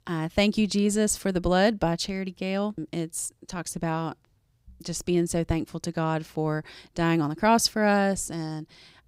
uh, Thank You Jesus for the Blood by Charity Gale. It talks about just being so thankful to God for dying on the cross for us and